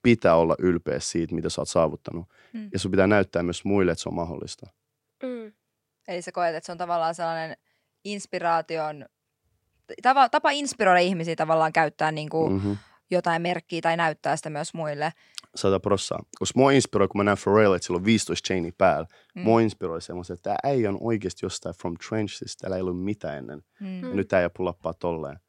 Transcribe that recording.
pitää olla ylpeä siitä, mitä sä oot saavuttanut. Mm. Ja sun pitää näyttää myös muille, että se on mahdollista. Mm. Eli sä koet, että se on tavallaan sellainen inspiraation, tapa, tapa inspiroida ihmisiä tavallaan käyttää niin kuin mm-hmm. jotain merkkiä tai näyttää sitä myös muille. Sata prossaa. Koska mua inspiroi, kun mä näen sillä on 15 päällä. Mm. Mua inspiroi semmoisen, että tämä ei ole oikeasti jostain from trenches, siis täällä ei ollut mitään ennen. Mm. Ja nyt tämä ei ole pulappaa tolleen.